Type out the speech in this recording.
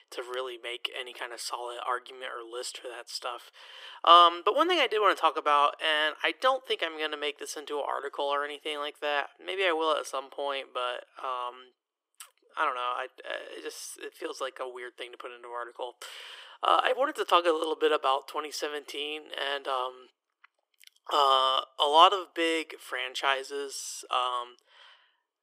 to really make any kind of solid argument or list for that stuff um but one thing i did want to talk about and i don't think i'm gonna make this into an article or anything like that maybe i will at some point but um i don't know i, I just it feels like a weird thing to put into an article uh, i wanted to talk a little bit about 2017 and um uh a lot of big franchises um